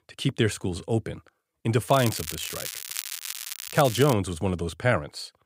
to keep their schools open, in defiance of the strike. Cal Jones was one of those parents.